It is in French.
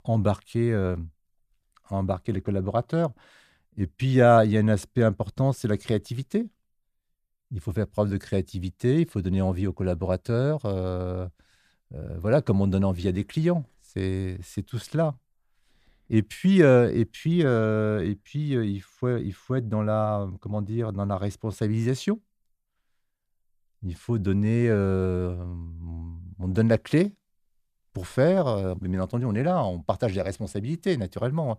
embarquer, euh, à embarquer les collaborateurs. Et puis, il y a, y a un aspect important c'est la créativité. Il faut faire preuve de créativité il faut donner envie aux collaborateurs. Euh, euh, voilà, comme on donne envie à des clients. C'est, c'est tout cela. Et puis, puis, euh, et puis, euh, et puis euh, il, faut, il faut, être dans la, comment dire, dans la responsabilisation. Il faut donner, euh, on donne la clé pour faire. Mais bien entendu, on est là, on partage des responsabilités naturellement.